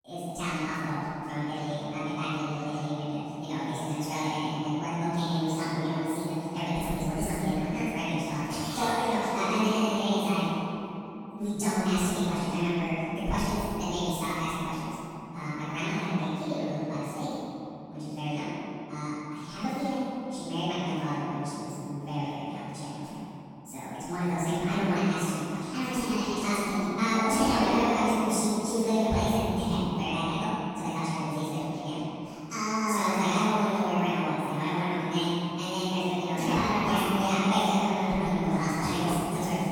is Italian off the boat from Italy, and I've been back to Little Italy and been to you know these things in Australia, and and, and where the boat came in, we've saw you know we see that everybody picks up a piece of wood. This must be it, and I'm like, no, that's brand new. That just fell off a tree. so you know, uh, mm-hmm. and then and then the Canadian side. We don't ask too many questions. I remember the questions that made me stop asking questions. Uh, my grandma had a kidney removed by mistake when she was very young. Uh, I have a feeling she married my grandfather when she was very, very young because she had no family. So it's one of those things where I don't want to ask too many questions. I don't understand how that connects to losing uh, a kidney. Is uh, well, that the dowry? No, no, no, no. I'm just she. She was living in a place and they had very bad medical, so they thought she had a disease, so they took her kidney out. Uh, so I'm just like I don't want to know where Grandma was. You know, I don't want to know. And then. And then there's the you know just the, grandpa oh, got her out of the hostel yeah, yeah. basically uh, I don't even know if it was a hostel I think it was some sort of